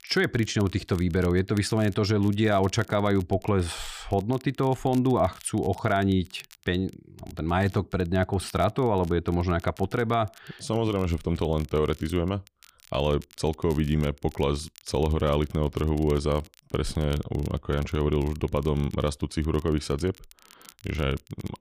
čo je príčinou týchto výberov? Je to vyslovene to, že ľudia očakávajú pokles hodnoty toho fondu a chcú ochrániť peň, ten majetok pred nejakou stratou, alebo je to možno nejaká potreba? Samozrejme, že v tomto len teoretizujeme, ale celkovo vidíme pokles celého realitného trhu v USA, presne ako čo hovoril, už dopadom rastúcich úrokových sadzieb že